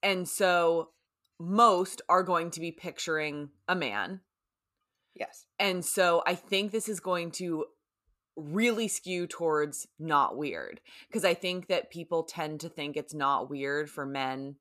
And so, most are going to be picturing a man. Yes. And so, I think this is going to. Really skew towards not weird. Because I think that people tend to think it's not weird for men